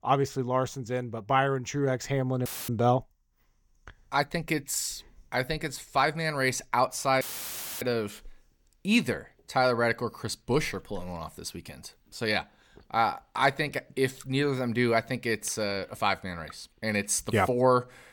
obviously Larson's in, but Byron, Truex, Hamlin, and Bell. I think it's i think it's five-man race outside of either tyler reddick or chris bush are pulling one off this weekend so yeah uh, i think if neither of them do i think it's a five-man race and it's the yep. four uh,